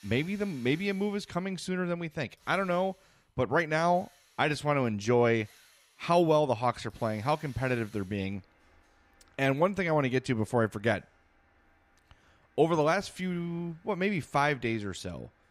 maybe the maybe a move is coming sooner than we think. I don't know, but right now I just want to enjoy how well the Hawks are playing, how competitive they're being. And one thing I want to get to before I forget. Over the last few, what, maybe five days or so,